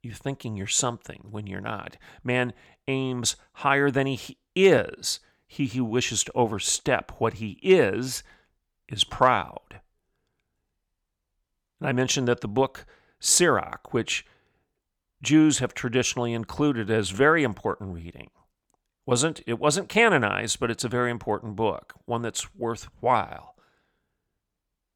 you're thinking you're something when you're not. Man aims higher than he is. He who wishes to overstep what he is is proud. And I mentioned that the book Sirach, which jews have traditionally included as very important reading wasn't, it wasn't canonized but it's a very important book one that's worthwhile.